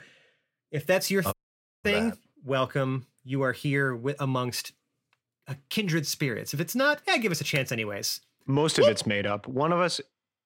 if that's your Love thing, that. welcome. You are here with amongst a kindred spirits. If it's not, yeah, give us a chance anyways. Most of Woo! it's made up. One of us